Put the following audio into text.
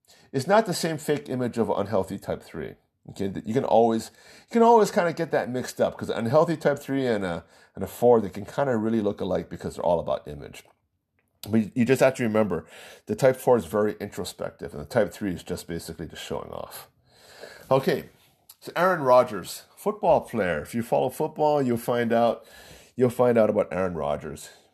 it's not the same fake image of unhealthy type three. Okay. You can always, you can always kind of get that mixed up because unhealthy type three and a, and a four, they can kind of really look alike because they're all about image. But you just have to remember, the type four is very introspective, and the type three is just basically just showing off. Okay, so Aaron Rodgers, football player. If you follow football, you'll find, out, you'll find out about Aaron Rodgers.